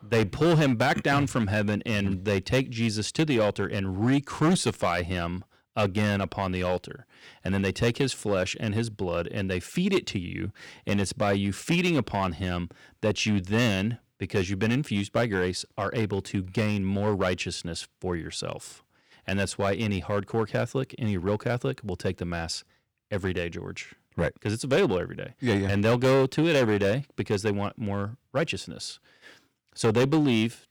they pull him back down from heaven and they take jesus to the altar and re-crucify him again upon the altar. And then they take his flesh and his blood and they feed it to you, and it's by you feeding upon him that you then, because you've been infused by grace, are able to gain more righteousness for yourself. And that's why any hardcore Catholic, any real Catholic will take the mass every day, George. Right. Because it's available every day. Yeah, yeah. And they'll go to it every day because they want more righteousness. So they believe